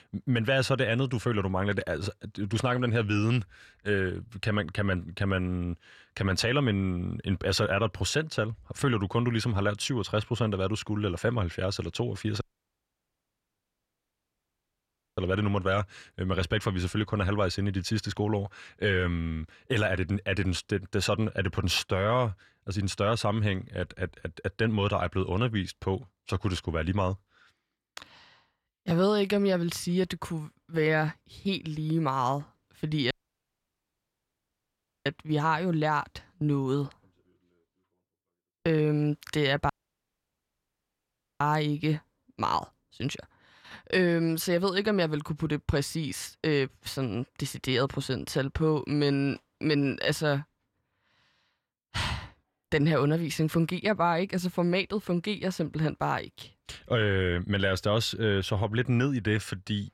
Men hvad er så det andet, du føler, du mangler? Det er, altså, du snakker om den her viden. Øh, kan, man, kan, man, kan, man, kan man tale om en, en... Altså, Er der et procenttal? Føler du kun, at du ligesom har lært 67 procent af, hvad du skulle, eller 75 eller 82, eller hvad det nu måtte være, med respekt for, at vi selvfølgelig kun er halvvejs inde i dit sidste skoleår? Øh, eller er det, den, er det, den, det, det er sådan er det på den større altså i den større sammenhæng, at, at, at, at, den måde, der er blevet undervist på, så kunne det skulle være lige meget? Jeg ved ikke, om jeg vil sige, at det kunne være helt lige meget, fordi at vi har jo lært noget. Øhm, det er bare ikke meget, synes jeg. Øhm, så jeg ved ikke, om jeg vil kunne putte det præcis som øh, sådan decideret procenttal på, men, men altså, den her undervisning fungerer bare ikke. Altså, formatet fungerer simpelthen bare ikke. Øh, men lad os da også øh, så hoppe lidt ned i det, fordi